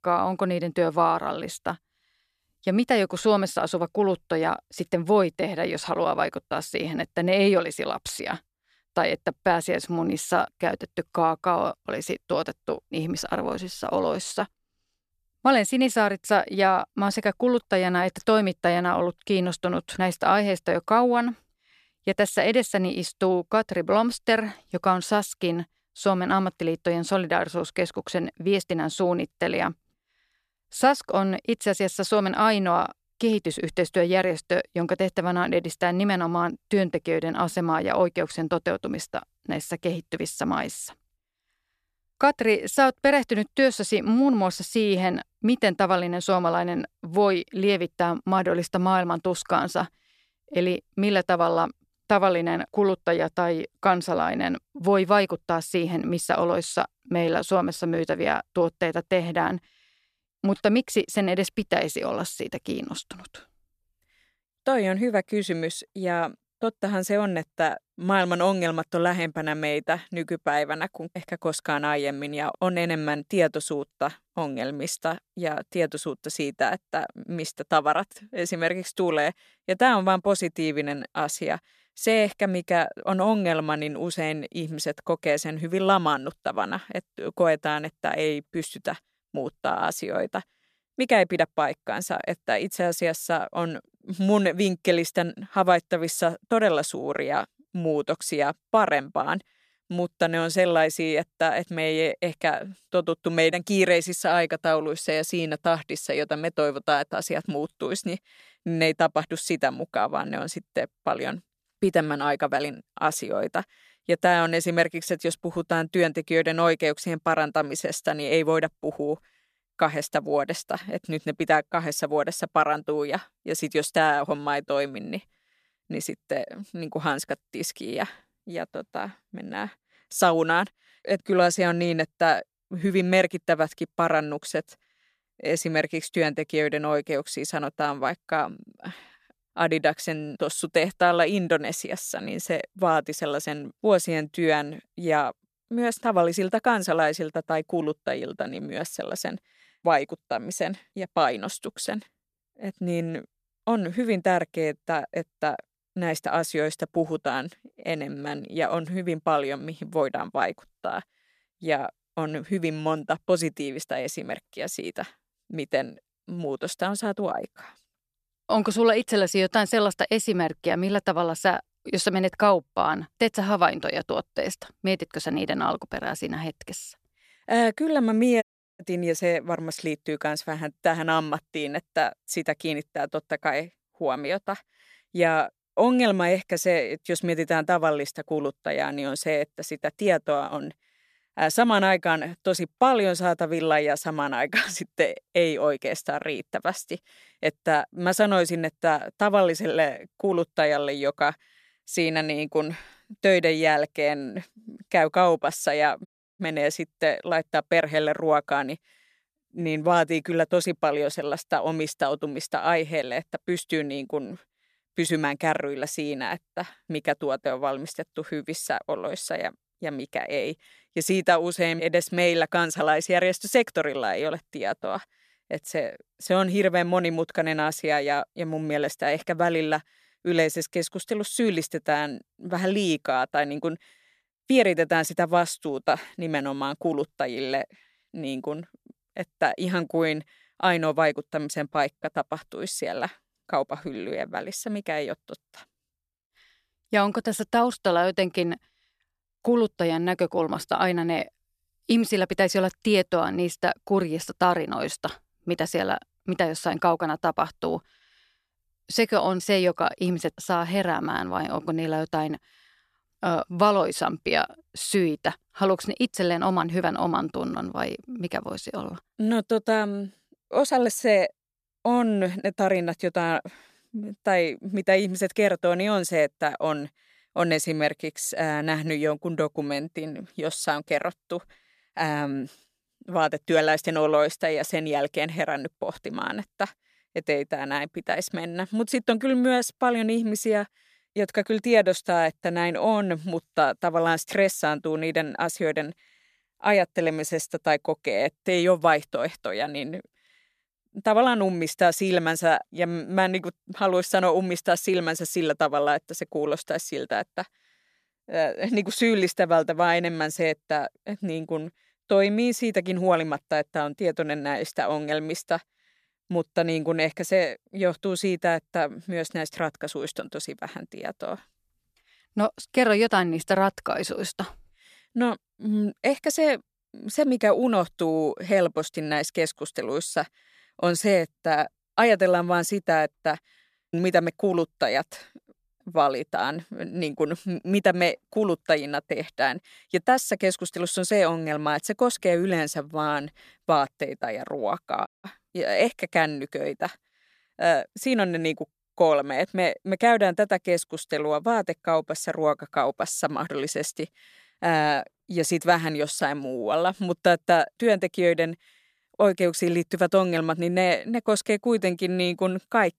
onko niiden työ vaarallista. Ja mitä joku Suomessa asuva kuluttaja sitten voi tehdä, jos haluaa vaikuttaa siihen, että ne ei olisi lapsia tai että pääsiäismunissa käytetty kaakao olisi tuotettu ihmisarvoisissa oloissa. Mä olen Sinisaaritsa, ja mä olen sekä kuluttajana että toimittajana ollut kiinnostunut näistä aiheista jo kauan. Ja tässä edessäni istuu Katri Blomster, joka on SASKin, Suomen ammattiliittojen solidarisuuskeskuksen viestinnän suunnittelija. SASK on itse asiassa Suomen ainoa kehitysyhteistyöjärjestö, jonka tehtävänä on edistää nimenomaan työntekijöiden asemaa ja oikeuksien toteutumista näissä kehittyvissä maissa. Katri, sä oot perehtynyt työssäsi muun muassa siihen, miten tavallinen suomalainen voi lievittää mahdollista maailman tuskaansa, eli millä tavalla tavallinen kuluttaja tai kansalainen voi vaikuttaa siihen, missä oloissa meillä Suomessa myytäviä tuotteita tehdään mutta miksi sen edes pitäisi olla siitä kiinnostunut? Toi on hyvä kysymys ja tottahan se on, että maailman ongelmat on lähempänä meitä nykypäivänä kuin ehkä koskaan aiemmin ja on enemmän tietoisuutta ongelmista ja tietoisuutta siitä, että mistä tavarat esimerkiksi tulee. Ja tämä on vain positiivinen asia. Se ehkä mikä on ongelma, niin usein ihmiset kokee sen hyvin lamannuttavana, että koetaan, että ei pystytä Muuttaa asioita, mikä ei pidä paikkaansa, että itse asiassa on mun vinkkelisten havaittavissa todella suuria muutoksia parempaan, mutta ne on sellaisia, että, että me ei ehkä totuttu meidän kiireisissä aikatauluissa ja siinä tahdissa, jota me toivotaan, että asiat muuttuisi, niin ne ei tapahdu sitä mukaan, vaan ne on sitten paljon pitemmän aikavälin asioita. Ja tämä on esimerkiksi, että jos puhutaan työntekijöiden oikeuksien parantamisesta, niin ei voida puhua kahdesta vuodesta. Että nyt ne pitää kahdessa vuodessa parantua ja, ja sitten jos tämä homma ei toimi, niin, niin sitten niin kuin hanskat tiskiin ja, ja tota, mennään saunaan. Et kyllä asia on niin, että hyvin merkittävätkin parannukset esimerkiksi työntekijöiden oikeuksiin sanotaan vaikka Adidaksen tossu tehtaalla Indonesiassa, niin se vaati sellaisen vuosien työn ja myös tavallisilta kansalaisilta tai kuluttajilta niin myös sellaisen vaikuttamisen ja painostuksen. Et niin, on hyvin tärkeää, että näistä asioista puhutaan enemmän ja on hyvin paljon, mihin voidaan vaikuttaa. Ja on hyvin monta positiivista esimerkkiä siitä, miten muutosta on saatu aikaan. Onko sulla itselläsi jotain sellaista esimerkkiä, millä tavalla sä, jos sä menet kauppaan, teet sä havaintoja tuotteista? Mietitkö sä niiden alkuperää siinä hetkessä? Kyllä mä mietin, ja se varmasti liittyy myös vähän tähän ammattiin, että sitä kiinnittää totta kai huomiota. Ja ongelma ehkä se, että jos mietitään tavallista kuluttajaa, niin on se, että sitä tietoa on... Samaan aikaan tosi paljon saatavilla ja samaan aikaan sitten ei oikeastaan riittävästi. Että mä sanoisin, että tavalliselle kuluttajalle, joka siinä niin kuin töiden jälkeen käy kaupassa ja menee sitten laittaa perheelle ruokaa, niin, niin vaatii kyllä tosi paljon sellaista omistautumista aiheelle, että pystyy niin kuin pysymään kärryillä siinä, että mikä tuote on valmistettu hyvissä oloissa. Ja ja mikä ei. Ja siitä usein edes meillä sektorilla ei ole tietoa. Että se, se on hirveän monimutkainen asia ja, ja mun mielestä ehkä välillä yleisessä keskustelussa syyllistetään vähän liikaa tai niin kuin vieritetään sitä vastuuta nimenomaan kuluttajille, niin kuin, että ihan kuin ainoa vaikuttamisen paikka tapahtuisi siellä kaupahyllyjen välissä, mikä ei ole totta. Ja onko tässä taustalla jotenkin... Kuluttajan näkökulmasta aina ne, ihmisillä pitäisi olla tietoa niistä kurjista tarinoista, mitä siellä, mitä jossain kaukana tapahtuu. Sekä on se, joka ihmiset saa heräämään vai onko niillä jotain ö, valoisampia syitä? Haluatko ne itselleen oman hyvän oman tunnon vai mikä voisi olla? No tota, osalle se on ne tarinat, jota tai mitä ihmiset kertoo, niin on se, että on. On esimerkiksi nähnyt jonkun dokumentin, jossa on kerrottu vaatetyöläisten oloista ja sen jälkeen herännyt pohtimaan, että, että ei tämä näin pitäisi mennä. Mutta sitten on kyllä myös paljon ihmisiä, jotka kyllä tiedostaa, että näin on, mutta tavallaan stressaantuu niiden asioiden ajattelemisesta tai kokee, että ei ole vaihtoehtoja, niin Tavallaan ummistaa silmänsä, ja mä en niin haluaisi sanoa ummistaa silmänsä sillä tavalla, että se kuulostaisi siltä, että niin kuin syyllistävältä, vaan enemmän se, että niin kuin, toimii siitäkin huolimatta, että on tietoinen näistä ongelmista. Mutta niin kuin, ehkä se johtuu siitä, että myös näistä ratkaisuista on tosi vähän tietoa. No kerro jotain niistä ratkaisuista. No ehkä se, se mikä unohtuu helposti näissä keskusteluissa. On se, että ajatellaan vaan sitä, että mitä me kuluttajat valitaan, niin kuin, mitä me kuluttajina tehdään. Ja Tässä keskustelussa on se ongelma, että se koskee yleensä vaan vaatteita ja ruokaa, ja ehkä kännyköitä. Äh, siinä on ne niin kuin kolme. Me, me käydään tätä keskustelua vaatekaupassa, ruokakaupassa mahdollisesti äh, ja sitten vähän jossain muualla, mutta että työntekijöiden. Oikeuksiin liittyvät ongelmat, niin ne, ne koskee kuitenkin niin kuin